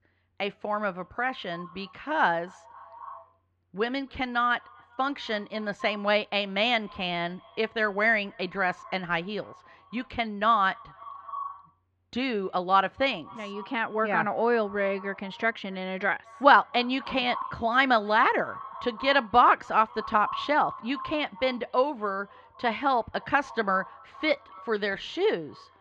a form of oppression because women cannot function in the same way a man can if they're wearing a dress and high heels. You cannot do a lot of things now. You can't work yeah. on an oil rig or construction in a dress, well, and you can't climb a ladder to get a box off the top shelf, you can't bend over to help a customer fit for their shoes